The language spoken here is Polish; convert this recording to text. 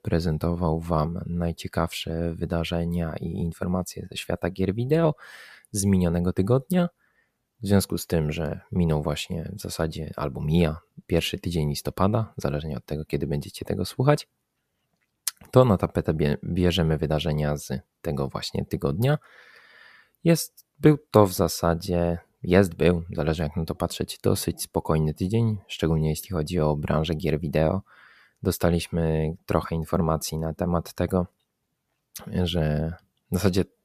prezentował Wam najciekawsze wydarzenia i informacje ze świata gier wideo z minionego tygodnia. W związku z tym, że minął właśnie w zasadzie, albo mija pierwszy tydzień listopada, zależnie od tego kiedy będziecie tego słuchać, to na tapetę bierzemy wydarzenia z tego właśnie tygodnia. Jest, był to w zasadzie. Jest był, zależy jak na to patrzeć, dosyć spokojny tydzień, szczególnie jeśli chodzi o branżę gier wideo. Dostaliśmy trochę informacji na temat tego, że w zasadzie